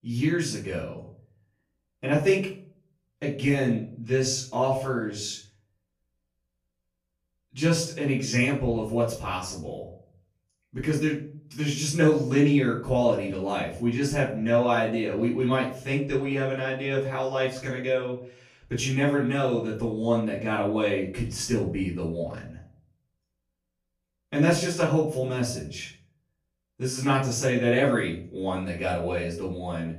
years ago. And I think, again, this offers just an example of what's possible because there, there's just no linear quality to life. We just have no idea. We, we might think that we have an idea of how life's going to go but you never know that the one that got away could still be the one and that's just a hopeful message this is not to say that every one that got away is the one